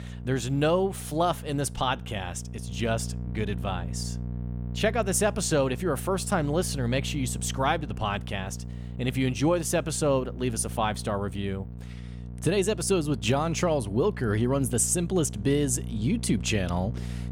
There's no fluff in this podcast, it's just good advice. Check out this episode. If you're a first time listener, make sure you subscribe to the podcast. And if you enjoy this episode, leave us a five star review. Today's episode is with John Charles Wilker. He runs the simplest biz YouTube channel.